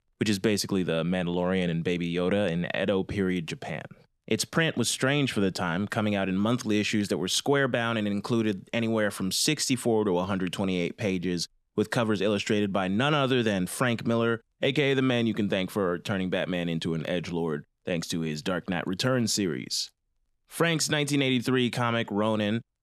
which is basically The Mandalorian and Baby Yoda in Edo period Japan. Its print was strange for the time, coming out in monthly issues that were square bound and included anywhere from 64 to 128 pages, with covers illustrated by none other than Frank Miller, aka the man you can thank for turning Batman into an edgelord. Thanks to his Dark Knight Return series. Frank's 1983 comic, Ronin,